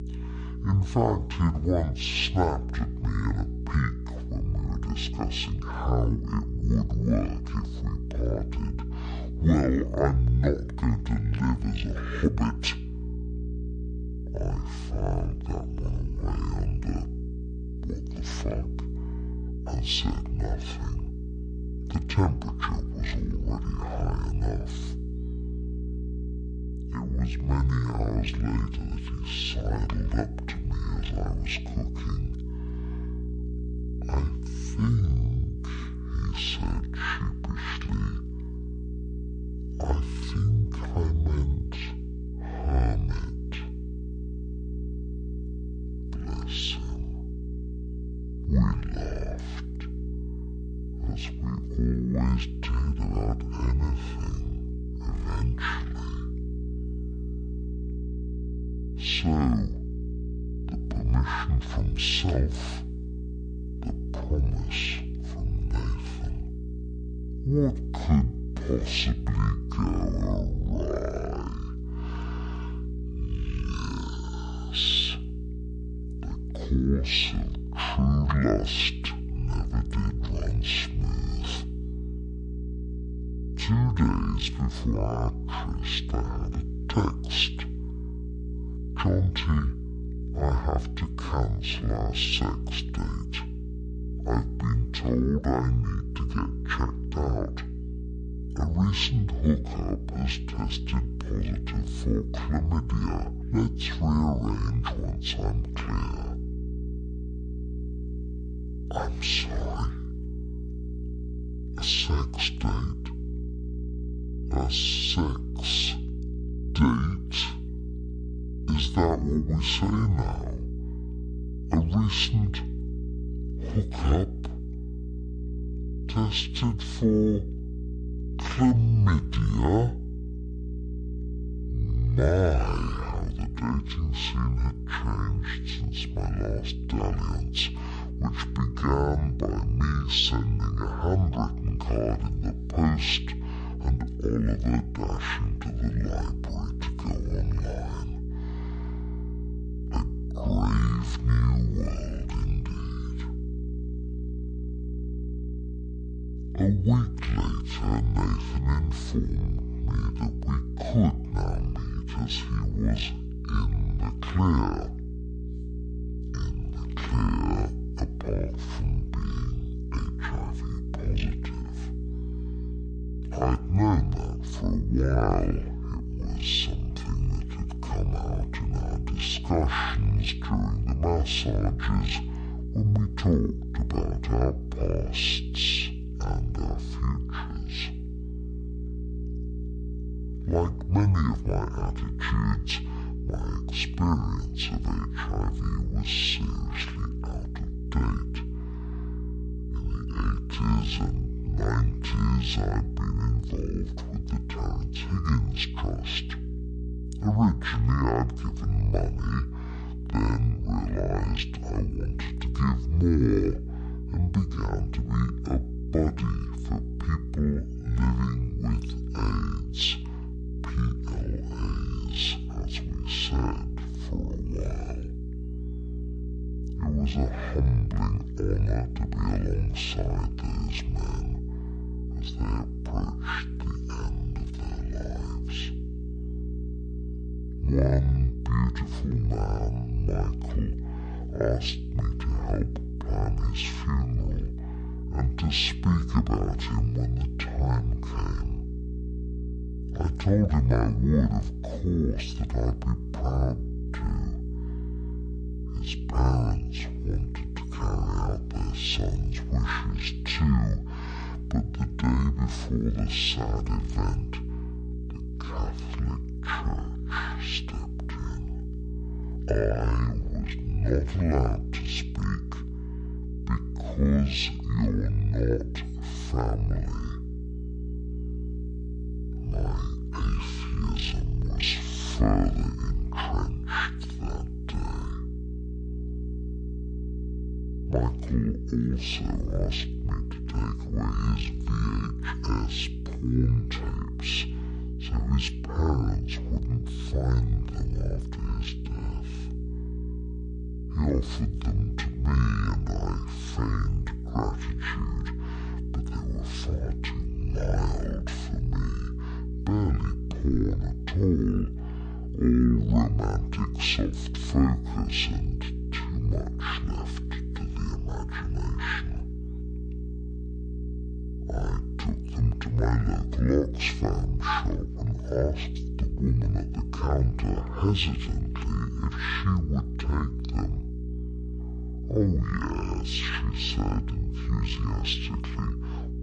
In fact, he had once snapped at me in a peek when we were discussing how it would work if we parted. Well, I'm not going to live as a hobbit. I filed that one away under what the fuck and said nothing. The temperature was already high enough. It was many hours later that he sidled up to me as I was cooking. I think he said sheepishly. I think I meant hermit. Bless him. We laughed, as we always did about anything, eventually. So, the permission from self, the promise from Nathan. What could possibly go awry? Yes, the course of true lust never did run smooth. Two days before our tryst, I had a text. Johnty, I have to cancel our sex date. I've been told I need to get checked out. A recent hookup has tested positive for chlamydia. Let's rearrange once I'm clear. I'm sorry. A sex date? A sex date? Is that what we say now? A recent hookup tested for chlamydia? My, how the dating scene had changed since my last dalliance, which began by me sending a handwritten card in the post and Oliver dashing to the library to go online. A grave new world indeed. A week later, Nathan informed me that we could now meet as he was in the clear. In the clear, apart from being HIV positive. I'd known that for a while. It was something that had come out in our discussions during the massages when we talked about our pasts and our futures. Like many of my attitudes, my experience of HIV was seriously out of date. In the 80s and 90s, I'd been involved with the Terrence Higgins Trust. Originally, I'd given money, then realized I wanted to give more, and began to be a buddy for people living with AIDS, PLAs, as we said, for a while. It was a humbling honor to be alongside those men as they approached the end of their lives. One beautiful man, Michael, asked me to help plan his funeral and to speak about him when the time came. I told him I would, of course, that I'd be proud to. His parents wanted to carry out their son's wishes, too, but the day before the sad event, the Catholic Church stepped in. I was not allowed to speak because you're not family. My atheism was further entrenched that day. Michael also asked me to take away his VHS porn tapes so his parents wouldn't find them after his death. He offered them to me, and I feigned gratitude, but they were far too mild for me barely porn at all, all romantic soft focus, and too much left to the imagination. I took them to my local Oxfam shop and asked the woman at the counter, hesitantly, if she would take them. Oh, yes, she said enthusiastically.